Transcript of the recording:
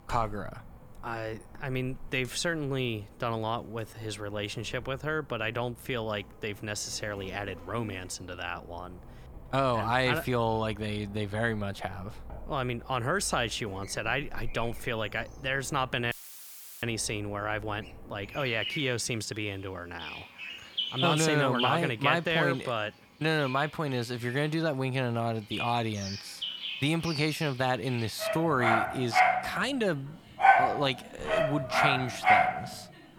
Kagura. I, I mean, they've certainly done a lot with his relationship with her, but I don't feel like they've necessarily added romance into that one. Oh, and I, I feel like they, they very much have. Well, I mean, on her side, she wants it. I I don't feel like I, there's not been any scene where I've went like, oh, yeah, Keo seems to be into her now. I'm oh, not no, saying no, no. that we're my, not going to get point, there, but... No, no, my point is, if you're going to do that wink and a nod at the audience, the implication of that in this story is kind of... Uh, like it uh, would change things.